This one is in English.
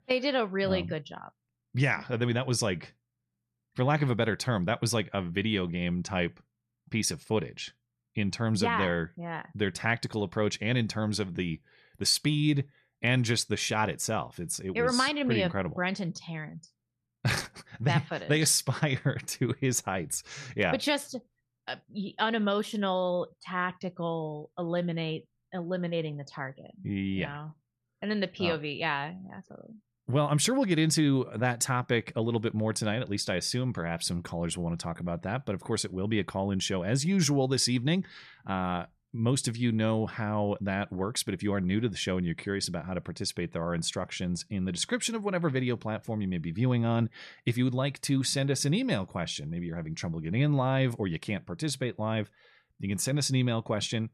They did a really um, good job. Yeah, I mean that was like. For lack of a better term, that was like a video game type piece of footage in terms yeah, of their yeah. their tactical approach and in terms of the the speed and just the shot itself. It's it, it was reminded me incredible. of Brenton Tarrant that, that footage. they aspire to his heights. Yeah, but just uh, unemotional, tactical, eliminate eliminating the target. Yeah. You know? And then the POV. Oh. Yeah, absolutely. Yeah, well, I'm sure we'll get into that topic a little bit more tonight. At least I assume perhaps some callers will want to talk about that. But of course, it will be a call in show as usual this evening. Uh, most of you know how that works. But if you are new to the show and you're curious about how to participate, there are instructions in the description of whatever video platform you may be viewing on. If you would like to send us an email question, maybe you're having trouble getting in live or you can't participate live, you can send us an email question